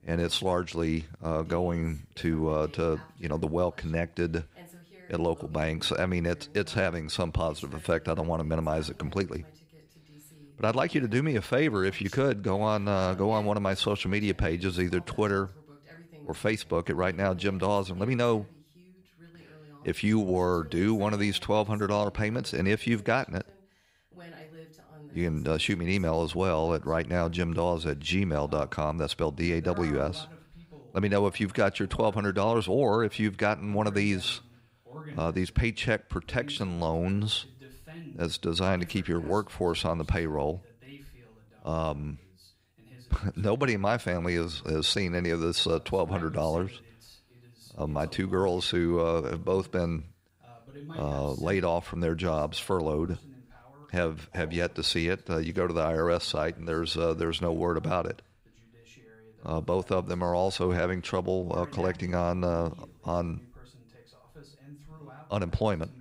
and it's largely uh, going to uh, to you know the well connected at local banks. I mean, it's it's having some positive effect. I don't want to minimize it completely. But I'd like you to do me a favor if you could go on, uh, go on one of my social media pages, either Twitter or Facebook at right now, Jim Dawson. Let me know if you were due one of these $1,200 payments and if you've gotten it. You can shoot me an email as well at right now jimdaws at gmail.com that's spelled daWS. Let me know if you've got your twelve hundred dollars or if you've gotten one of these uh, these paycheck protection loans that's designed to keep your workforce on the payroll. Um, nobody in my family has has seen any of this twelve hundred dollars. my two girls who uh, have both been uh, laid off from their jobs furloughed. Have, have yet to see it uh, you go to the IRS site and there's uh, there's no word about it uh, both of them are also having trouble uh, collecting on uh, on unemployment